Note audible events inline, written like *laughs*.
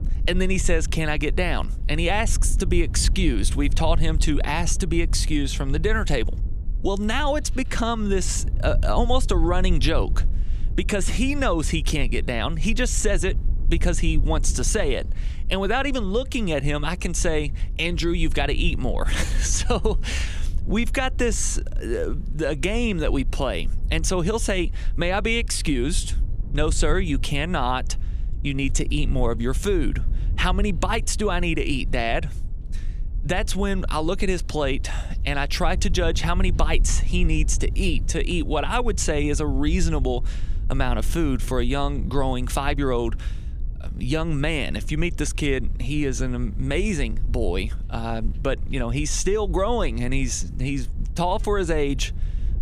And then he says, Can I get down? And he asks to be excused. We've taught him to ask to be excused from the dinner table. Well, now it's become this uh, almost a running joke because he knows he can't get down. He just says it because he wants to say it. And without even looking at him, I can say, Andrew, you've got to eat more. *laughs* so. We've got this uh, the game that we play. And so he'll say, May I be excused? No, sir, you cannot. You need to eat more of your food. How many bites do I need to eat, Dad? That's when I look at his plate and I try to judge how many bites he needs to eat to eat what I would say is a reasonable amount of food for a young, growing five year old. Young man, if you meet this kid, he is an amazing boy. Uh, but you know he's still growing, and he's he's tall for his age.